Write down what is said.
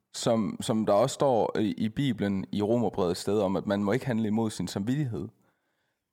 som som der også står i, i Bibelen i Romerbrevet sted, om at man må ikke handle imod sin samvittighed